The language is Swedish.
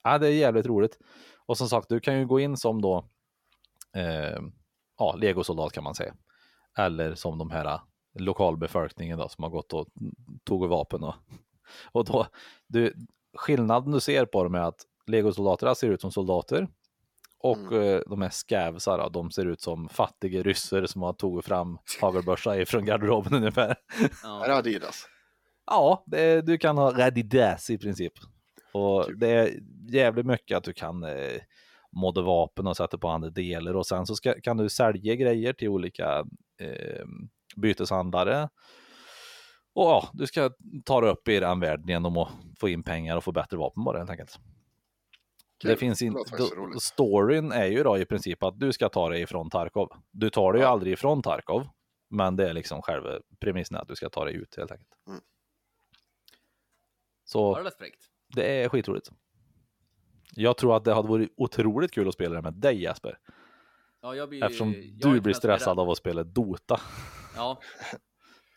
ja, det är jävligt roligt. Och som sagt, du kan ju gå in som då eh, Ja, legosoldat kan man säga. Eller som de här lokalbefolkningen då som har gått och tog vapen. och, och då, du, Skillnaden du ser på dem är att legosoldaterna ser ut som soldater. Och mm. de här skävsara, de ser ut som fattiga ryssar som har tagit fram hagelbörsa ifrån garderoben ungefär. ja, ja det Ja, du kan ha det i princip. Och typ. det är jävligt mycket att du kan moder vapen och sätter på andra delar och sen så ska, kan du sälja grejer till olika eh, byteshandlare. Och ja du ska ta dig upp i den världen genom att få in pengar och få bättre vapen bara helt enkelt. Okej, det finns det inte. Det, är storyn är ju då i princip att du ska ta dig ifrån Tarkov. Du tar dig ja. ju aldrig ifrån Tarkov, men det är liksom själva premissen att du ska ta dig ut helt enkelt. Mm. Så det, det är skitroligt. Jag tror att det hade varit otroligt kul att spela det med dig Jesper. Ja, jag blir, Eftersom jag du blir stressad av att spela Dota. Ja.